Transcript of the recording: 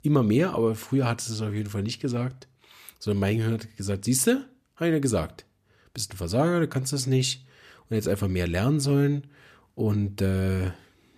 immer mehr, aber früher hat es auf jeden Fall nicht gesagt. Sondern mein Gehirn hat gesagt, siehst du, Einer ja gesagt. Bist ein Versager, du kannst das nicht. Und jetzt einfach mehr lernen sollen und